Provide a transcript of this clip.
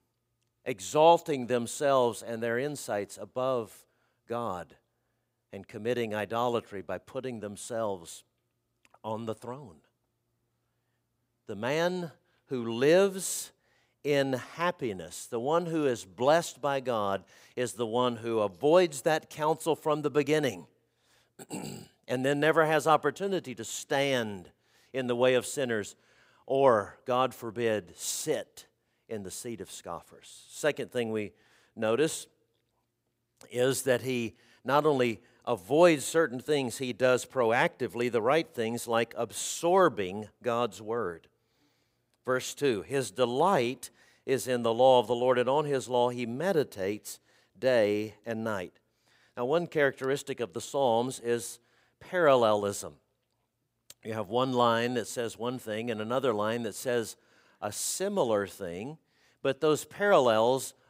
Exalting themselves and their insights above God and committing idolatry by putting themselves on the throne. The man who lives in happiness, the one who is blessed by God, is the one who avoids that counsel from the beginning and then never has opportunity to stand in the way of sinners or, God forbid, sit. In the seat of scoffers. Second thing we notice is that he not only avoids certain things, he does proactively the right things, like absorbing God's Word. Verse 2 His delight is in the law of the Lord, and on His law he meditates day and night. Now, one characteristic of the Psalms is parallelism. You have one line that says one thing, and another line that says, a similar thing, but those parallels